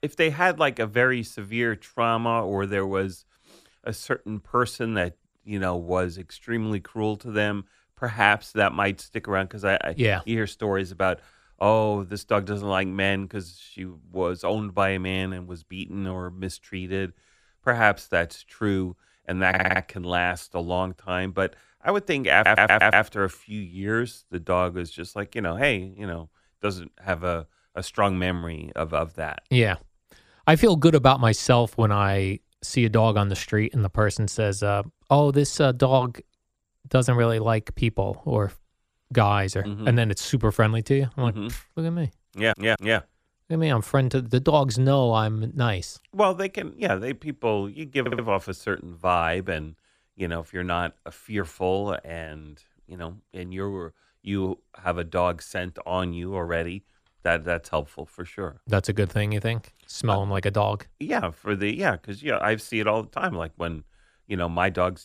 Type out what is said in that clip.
if they had like a very severe trauma, or there was a certain person that you know was extremely cruel to them, perhaps that might stick around. Because I, I, yeah, hear stories about. Oh, this dog doesn't like men because she was owned by a man and was beaten or mistreated. Perhaps that's true and that can last a long time. But I would think after a few years, the dog is just like, you know, hey, you know, doesn't have a, a strong memory of, of that. Yeah. I feel good about myself when I see a dog on the street and the person says, uh, oh, this uh, dog doesn't really like people or guys. or mm-hmm. And then it's super friendly to you. I'm like, mm-hmm. look at me. Yeah. I mean, I'm friend to, the dogs, know I'm nice. Well, they can, yeah, they people, you give off a certain vibe. And, you know, if you're not a fearful and, you know, and you're, you have a dog scent on you already, that, that's helpful for sure. That's a good thing, you think? Smelling uh, like a dog? Yeah. For the, yeah. Cause, yeah, I see it all the time. Like when, you know, my dogs